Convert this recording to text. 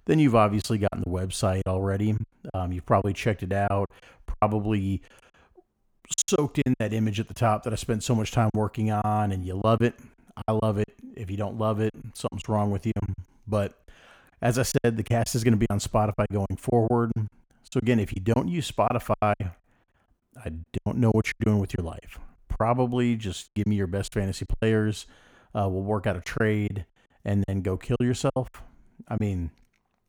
then you've obviously gotten the website already. Um, you've probably checked it out, probably soaked in that image at the top that I spent so much time working on, and you love it. I love it. If you don't love it, something's wrong with you. But, as I said, the cast is going to be on Spotify going forward. So, again, if you don't use Spotify, I don't know what you're doing with your life. Probably just give me your best fantasy players. Uh, we'll work out a trade and then go kill yourself. I mean,